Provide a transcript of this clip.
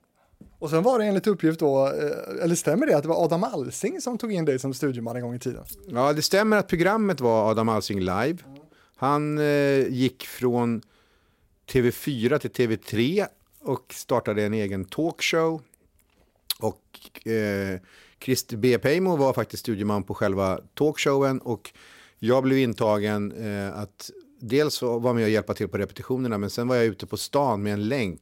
Och sen var det enligt uppgift då, eller stämmer det att det var Adam Alsing som tog in dig som studiemann en gång i tiden? Ja, det stämmer att programmet var Adam Alsing live. Han gick från TV4 till TV3 och startade en egen talkshow. Krist B. Pejmo var faktiskt studieman på själva talkshowen och jag blev intagen att dels var med och hjälpa till på repetitionerna men sen var jag ute på stan med en